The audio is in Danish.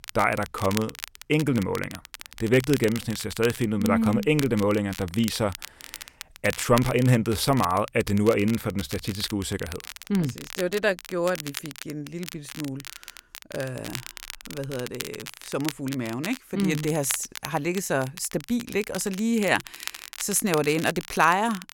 der er der kommet enkelte målinger. Det vægtede gennemsnit ser stadig fint men mm. der er kommet enkelte målinger, der viser, at Trump har indhentet så meget, at det nu er inden for den statistiske usikkerhed. Præcis. Mm. Det var det, der gjorde, at vi fik en lille bitte smule... Øh hvad hedder det sommerfuld i maven, ikke? Fordi mm-hmm. at det har, har ligget så stabilt, ikke? Og så lige her så snæver det ind, og det plejer,